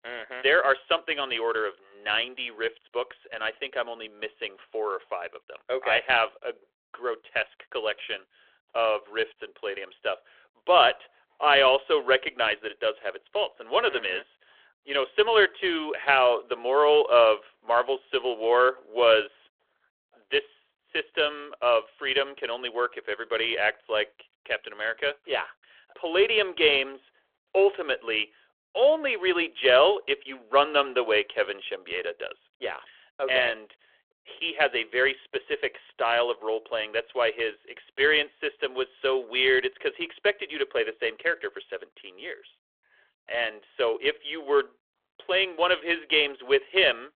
There are something on the order of ninety Rifts books, and I think I'm only missing four or five of them. Okay I have a grotesque collection of rifts and palladium stuff. But I also recognize that it does have its faults. And one of mm-hmm. them is, you know, similar to how the moral of Marvel's Civil War was this system of freedom can only work if everybody acts like captain america yeah palladium games ultimately only really gel if you run them the way kevin Shembieta does yeah okay. and he has a very specific style of role-playing that's why his experience system was so weird it's because he expected you to play the same character for 17 years and so if you were playing one of his games with him